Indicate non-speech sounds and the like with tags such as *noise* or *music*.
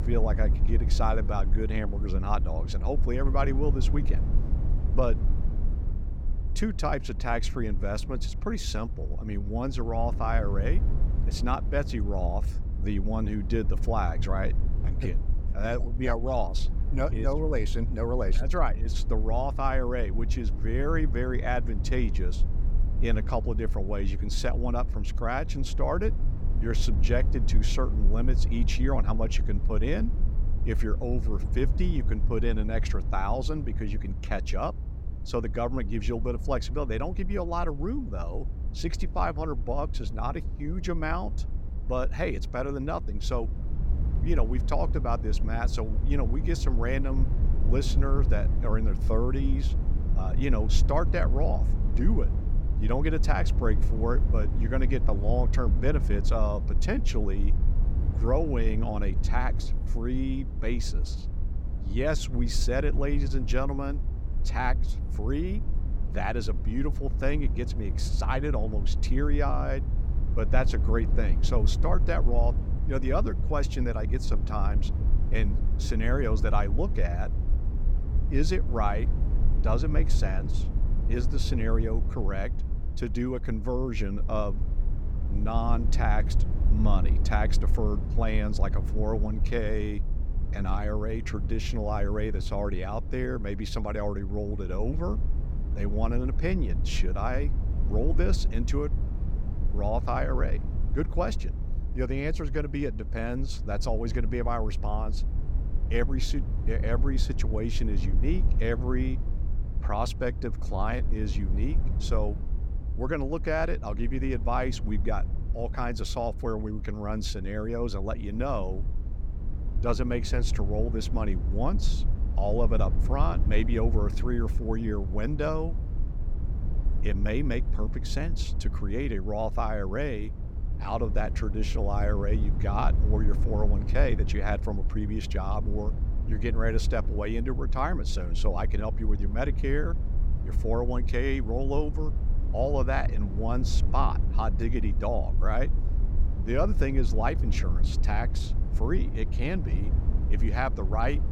feel like I could get excited about good hamburgers and hot dogs. And hopefully everybody will this weekend. But two types of tax free investments, it's pretty simple. I mean, one's a Roth IRA. It's not Betsy Roth, the one who did the flags, right? I'm kidding. *laughs* that would be a Ross. No it's, no relation. No relation. That's right. It's the Roth IRA, which is very, very advantageous in a couple of different ways. You can set one up from scratch and start it. You're subjected to certain limits each year on how much you can put in. If you're over 50, you can put in an extra thousand because you can catch up. So the government gives you a little bit of flexibility. They don't give you a lot of room, though. 6,500 bucks is not a huge amount, but hey, it's better than nothing. So you know, we've talked about this, Matt. So, you know, we get some random listeners that are in their 30s. Uh, you know, start that Roth. Do it. You don't get a tax break for it, but you're going to get the long term benefits of potentially growing on a tax free basis. Yes, we said it, ladies and gentlemen tax free. That is a beautiful thing. It gets me excited, almost teary eyed, but that's a great thing. So, start that Roth. You know the other question that I get sometimes, in scenarios that I look at, is it right? Does it make sense? Is the scenario correct to do a conversion of non-taxed money, tax-deferred plans like a four hundred one k, an IRA, traditional IRA that's already out there? Maybe somebody already rolled it over. They wanted an opinion. Should I roll this into a Roth IRA? Good question. You know, the answer is going to be it depends. That's always going to be my response. Every, every situation is unique. Every prospective client is unique. So we're going to look at it. I'll give you the advice. We've got all kinds of software where we can run scenarios and let you know does it make sense to roll this money once, all of it up front, maybe over a three or four year window? It may make perfect sense to create a Roth IRA out of that traditional IRA you've got or your 401k that you had from a previous job or you're getting ready to step away into retirement soon. So I can help you with your Medicare, your 401k rollover, all of that in one spot. Hot diggity dog, right? The other thing is life insurance, tax free. It can be, if you have the right